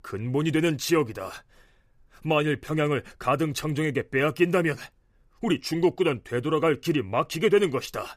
근본이 되는 지역이다. 만일 평양을 가등청정에게 빼앗긴다면 우리 중국군은 되돌아갈 길이 막히게 되는 것이다.